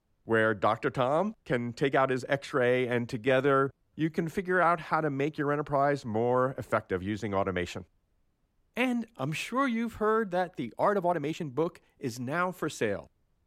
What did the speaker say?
where dr tom can take out his x-ray and together you can figure out how to make your enterprise more effective using automation and i'm sure you've heard that the art of automation book is now for sale